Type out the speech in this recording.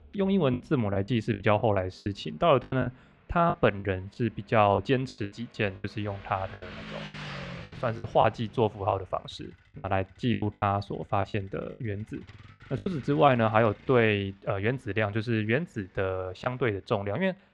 用英文字母来记是比较后来的事情。道尔顿呢，他本人是比较坚持己见，就是用他的那种呃，算是画记做符号的方式，那来记录他所发现的原子。那除此之外呢，还有对呃原子量，就是原子的相对的重量，因为。